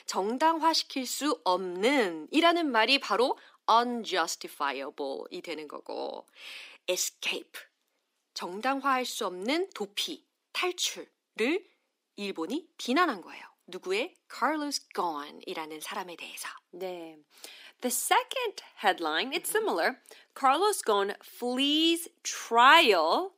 정당화시킬 수 없는이라는 말이 바로 unjustifiable이 되는 거고 escape. 정당화할 수 없는 도피 탈출을 일본이 비난한 거예요. 누구의 Carlos g o s n 이라는 사람에 대해서. 네, the second headline it's 음. similar. Carlos g o s n flees trial